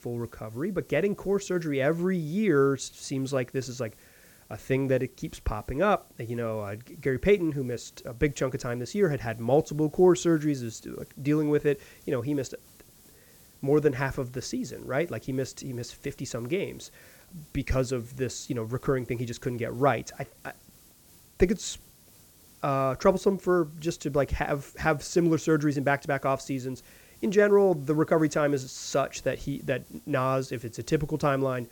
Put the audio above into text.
full recovery, but getting core surgery every year seems like this is like a thing that it keeps popping up. You know, uh, Gary Payton, who missed a big chunk of time this year, had had multiple core surgeries. Is dealing with it. You know, he missed more than half of the season. Right, like he missed he missed 50 some games because of this. You know, recurring thing. He just couldn't get right. I, I think it's. Uh, troublesome for just to like have, have similar surgeries in back to back off seasons in general the recovery time is such that he that nas if it's a typical timeline